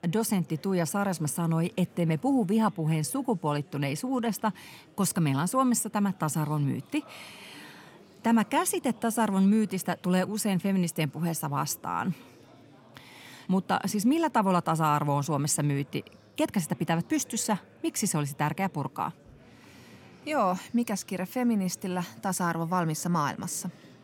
dosentti Tuija sarasma sanoi, että me puhu vihapuheen sukupuolittuneisuudesta, koska meillä on Suomessa tämä tasa-arvon myytti. Tämä käsite tasa myytistä tulee usein feministien puheessa vastaan. Mutta siis millä tavalla tasa-arvo on Suomessa myytti? Ketkä sitä pitävät pystyssä? Miksi se olisi tärkeää purkaa? Joo, mikä kirja feministillä tasa-arvo valmissa maailmassa?